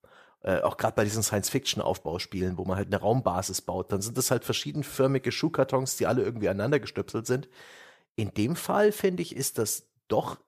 Äh, auch gerade bei diesen Science-Fiction-Aufbauspielen, wo man halt eine Raumbasis baut, dann sind das halt verschiedenförmige Schuhkartons, die alle irgendwie aneinander gestöpselt sind. In dem Fall finde ich, ist das doch